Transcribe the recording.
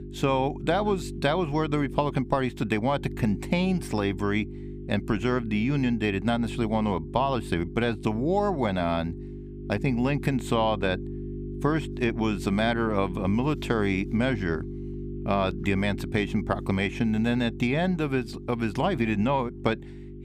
So that, mm-hmm. was, that was where the Republican Party stood. They wanted to contain slavery. And preserve the union; they did not necessarily want to abolish slavery. But as the war went on, I think Lincoln saw that first it was a matter of a military measure, uh, the Emancipation Proclamation, and then at the end of his of his life, he didn't know it, but